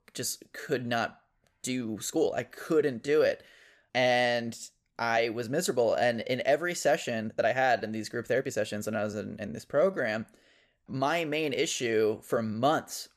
just could not do school. I couldn't do it. And I was miserable. And in every session that I had in these group therapy sessions when I was in, in this program, my main issue for months